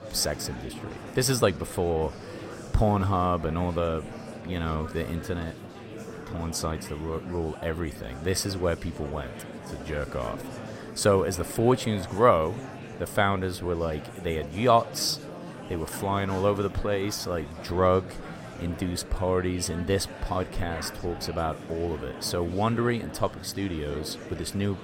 sex industry. This is like before Pornhub and all the you know the internet porn sites that rule everything. This is where people went to jerk off. So as the fortunes grow, the founders were like they had yachts. They were flying all over the place, like drug-induced parties, and this podcast talks about all of it. So, Wondery and Topic Studios, with this new